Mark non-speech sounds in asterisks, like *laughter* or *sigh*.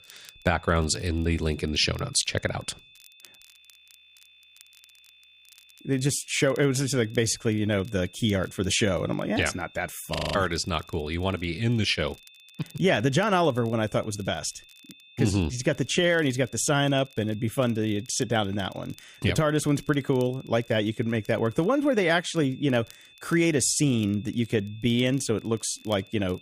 backgrounds in the link in the show notes. Check it out. They just show, it was just like basically, you know, the key art for the show. And I'm like, yeah, Yeah. it's not that fun. art is not cool. You want to be in the show. *laughs* Yeah, the John Oliver one I thought was the best. Because mm-hmm. he's got the chair and he's got the sign up, and it'd be fun to sit down in that one. The yep. TARDIS one's pretty cool, like that. You could make that work. The ones where they actually, you know, create a scene that you could be in, so it looks like you know